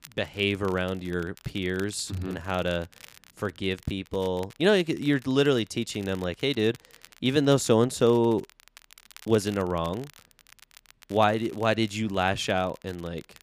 behave around your peers mm-hmm. and how to forgive people. You know, you're literally teaching them, like, hey, dude, even though so and so was in a wrong, why, why did you lash out and like